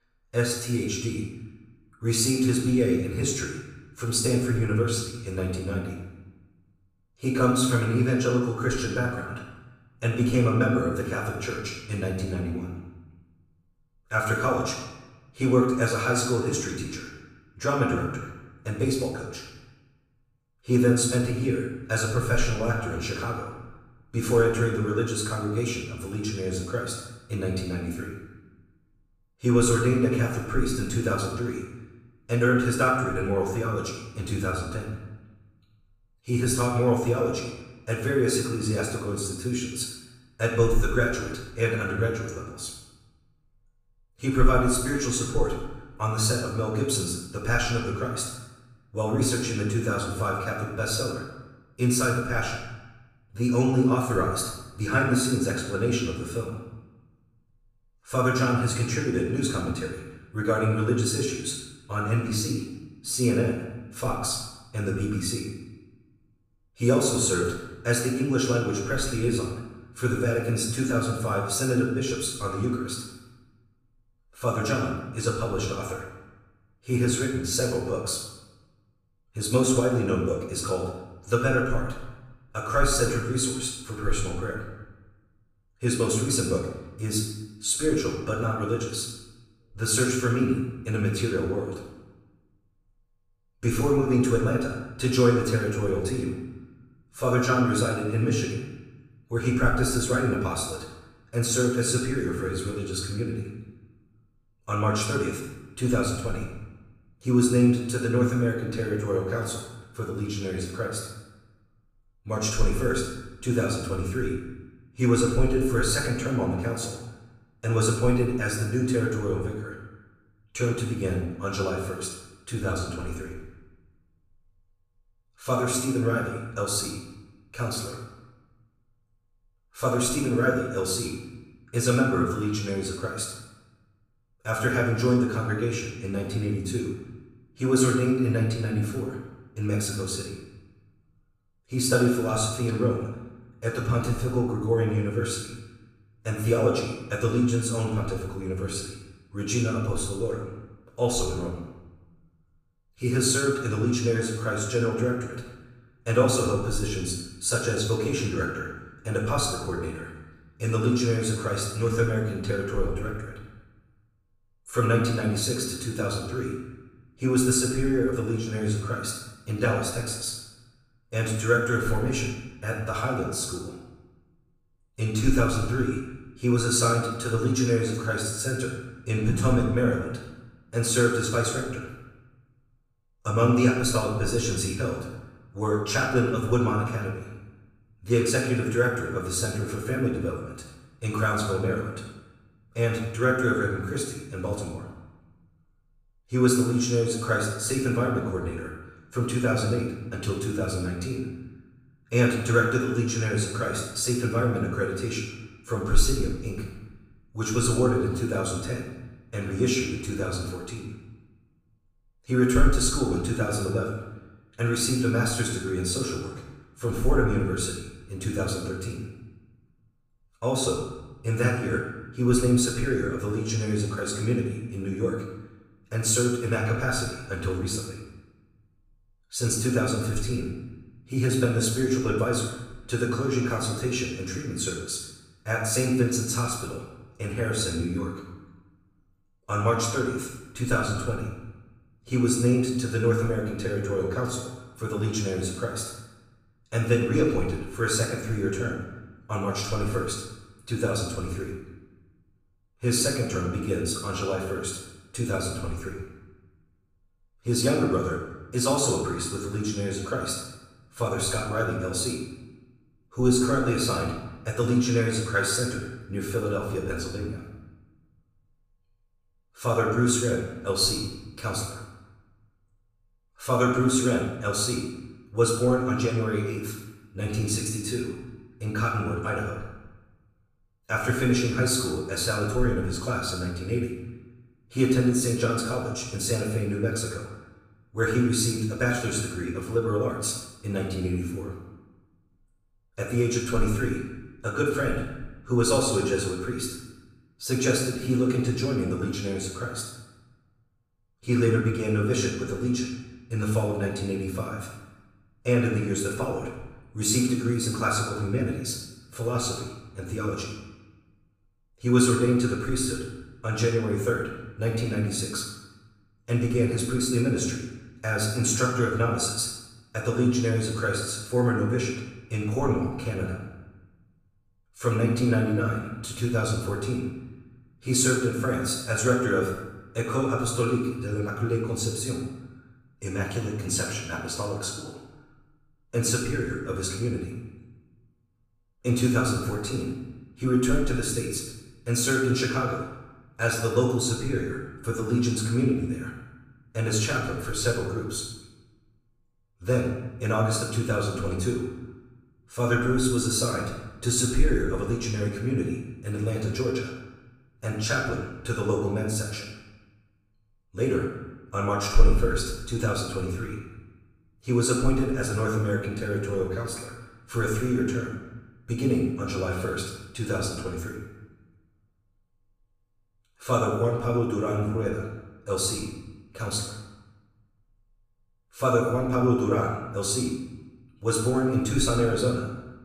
S.T.H.D., received his B.A. in history from Stanford University in nineteen ninety. He comes from an evangelical Christian background, and became a member of the Catholic Church in nineteen ninety-one. After college, he worked as a high school history teacher. Drama director and baseball coach. He then spent a year as a professional actor in Chicago before entering the religious congregation of the Legionnaires of Christ in 1993. He was ordained a Catholic priest in 2003 and earned his doctorate in moral theology in 2010. He has taught moral theology at various ecclesiastical institutions at both the graduate and undergraduate levels. He provided spiritual support. On the set of Mel Gibson's The Passion of the Christ, while researching the 2005 Catholic bestseller Inside the Passion, the only authorized, behind the scenes explanation of the film. Father John has contributed news commentary regarding religious issues on NBC, CNN, Fox, and the BBC. He also served as the English language press liaison for the Vatican's 2005 Synod of Bishops on the Eucharist. Father John is a published author. He has written several books. His most widely known book is called The Better Part, a Christ centered resource for personal prayer. His most recent book is Spiritual but Not Religious The Search for Meaning in a Material World. Before moving to Atlanta to join the territorial team, Father John resided in Michigan, where he practiced his writing apostolate and served as superior for his religious community. On March 30th, 2020, he was named to the North American Territorial Council for the Legionaries of Christ. March 21, 2023, he was appointed for a second term on the Council and was appointed as the new Territorial Vicar, term to begin on July 1, 2023. Father Stephen Riley, LC, Counselor. Father Stephen Riley, LC, is a member of the Legionaries of Christ. After having joined the congregation in 1982, he was ordained in 1994 in Mexico City. He studied philosophy in Rome at the Pontifical Gregorian University and theology at the Legion's own Pontifical University, Regina Apostolorum, also in Rome. He has served in the Legionaries of Christ General Directorate and also held positions such as Vocation Director and Apostle Coordinator in the Legionaries of Christ North American Territorial Directorate. From 1996 to 2003, he was the Superior of the Legionaries of Christ in Dallas, Texas, and Director of Formation at the Highlands School. In 2003, he was assigned to the Legionaries of Christ Center in Potomac, Maryland, and served as Vice Rector. Among the apostolic positions he held were Chaplain of Woodmont Academy, the Executive Director of the Center for Family Development in Crownsville, Maryland, and director of Regnum Christi in Baltimore. He was the Legionaries of Christ safe environment coordinator from 2008 until 2019 and directed the Legionaries of Christ safe environment accreditation from Presidium Inc which was awarded in 2010 and reissued in 2014. He returned to school in 2011 and received a master's degree in social work from Fordham University in 2013. Also, in that year he was named superior of the legionaries of christ community in new york and served in that capacity until recently since 2015 he has been the spiritual advisor to the clergy consultation and treatment service at st vincent's hospital in harrison new york on march thirtieth 2020 he was named to the north american territorial council for the legionaries of christ and then reappointed for a second three-year term on march twenty first 2023 his second term begins on July 1, 2023. His younger brother is also a priest with the Legionaries of Christ, Father Scott Riley, LC, who is currently assigned at the Legionaries of Christ Center near Philadelphia, Pennsylvania. Father Bruce Wren, LC, Counselor. Father Bruce Wren, LC, was born on January 8, 1962, in Cottonwood, Idaho. After finishing high school as Salatorian of his class in 1980, he attended St. John's College in Santa Fe, New Mexico, where he received a bachelor's degree of liberal arts in 1984. At the age of 23, a good friend, who was also a Jesuit priest, suggested he look into joining the Legionaries of Christ. He later began novitiate with the Legion in the fall of 1985, and in the years that followed, received degrees in classical humanities, philosophy, and theology. He was ordained to the priesthood on January 3, 1996, and began his priestly ministry as instructor of novices at the Legionaries of Christ's former novitiate in Cornwall, Canada. From 1999 to 2014, he served in France as rector of Ecole Apostolique de l'Immaculée Conception, Immaculate Conception Apostolic School, and superior of his community. In 2014, he returned to the States and served in chicago as the local superior for the legion's community there and as chaplain for several groups then in august of 2022 father bruce was assigned to superior of a legionary community in atlanta georgia and chaplain to the local men's section later on march 21st 2023 he was appointed as a north american territorial counselor for a 3-year term beginning on july 1st 2023 Father Juan Pablo Duran Rueda, LC, counselor. Father Juan Pablo Duran, LC, was born in Tucson, Arizona